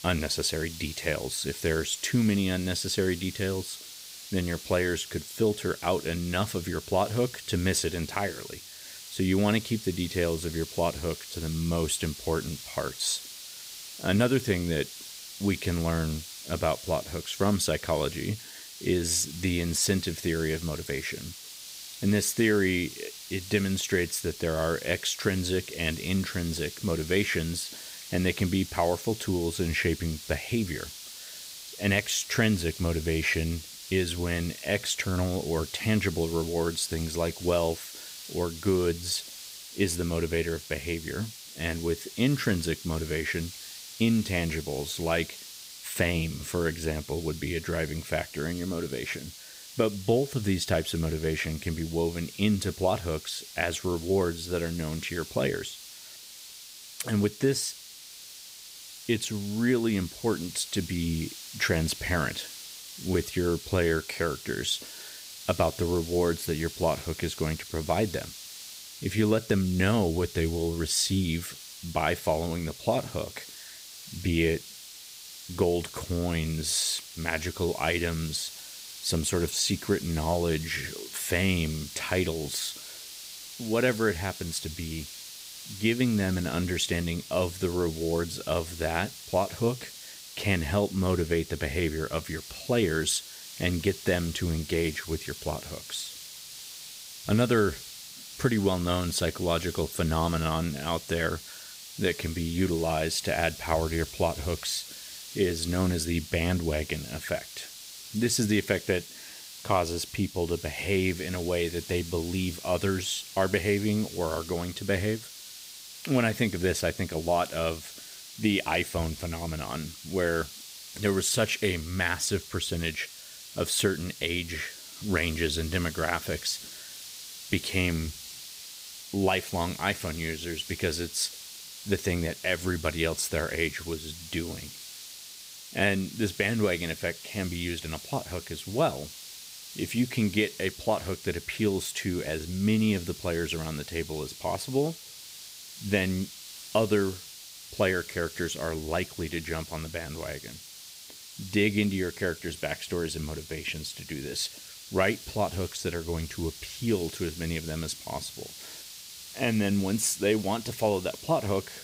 unnecessary details. If there's too many unnecessary details, then your players could filter out enough of your plot hook to miss it entirely. So you want to keep the details of your plot hook to the most important parts. Another thing that we can learn about plot hooks from psychology is the incentive theory of motivation. And this theory. It demonstrates that there are extrinsic and intrinsic motivations, and they can be powerful tools in shaping behavior. An extrinsic motivation is when external or tangible rewards, things like wealth or goods, is the motivator of behavior. And with intrinsic motivation, intangibles like fame, for example, would be a driving factor in your motivation. But both of these types of motivation can be woven into plot hooks as rewards that are known to your players. And with this, it's really important to be transparent with your player characters about the rewards that your plot hook is going to provide them. If you let them know what they will receive by following the plot hook, be it gold coins, magical items, some sort of secret knowledge, fame, titles, whatever it happens to be, giving them an understanding of the rewards of that plot hook can help motivate the behavior of your players and get them to engage with your plot hooks. Another pretty well known psychological phenomenon out there that can be utilized to add power to your plot hooks is known as the bandwagon effect. This is the effect that causes people to behave in a way that they believe others are behaving or are going to behave. When I think of this, I think a lot of the iPhone phenomenon, where there was such a massive percentage of certain age ranges and demographics became lifelong iPhone users because it's the thing that everybody else their age was doing. And this bandwagon effect can be used in a plot hook as well. If you can get a plot hook that appeals to as many of the players around the table as possible, then other player characters are likely to jump on the bandwagon. Dig into your character's backstories and motivations to do this. Write plot hooks that are going to appeal to as many of them as possible. And then, once they want to follow that plot hook,